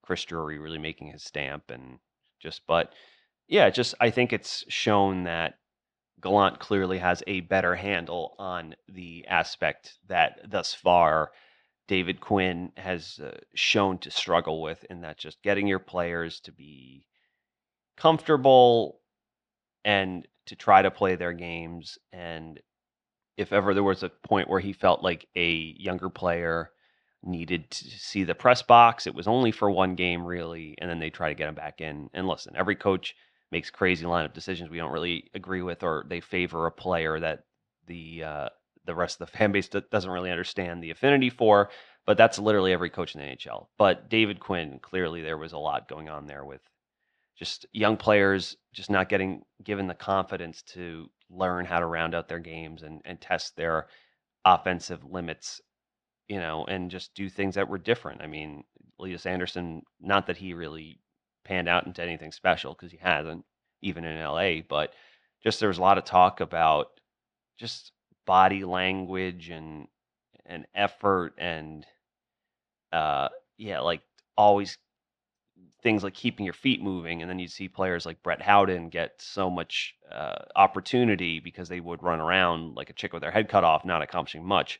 Chris Drury really making his stamp and just, but yeah, just I think it's shown that Gallant clearly has a better handle on the aspect that thus far David Quinn has uh, shown to struggle with, in that just getting your players to be comfortable and. To try to play their games. And if ever there was a point where he felt like a younger player needed to see the press box, it was only for one game, really. And then they try to get him back in. And listen, every coach makes crazy lineup decisions we don't really agree with, or they favor a player that the uh the rest of the fan base doesn't really understand the affinity for. But that's literally every coach in the NHL. But David Quinn, clearly, there was a lot going on there with. Just young players, just not getting given the confidence to learn how to round out their games and, and test their offensive limits, you know, and just do things that were different. I mean, Elias Anderson, not that he really panned out into anything special because he hasn't even in L.A., but just there was a lot of talk about just body language and and effort and uh yeah, like always. Things like keeping your feet moving. And then you'd see players like Brett Howden get so much uh, opportunity because they would run around like a chick with their head cut off, not accomplishing much.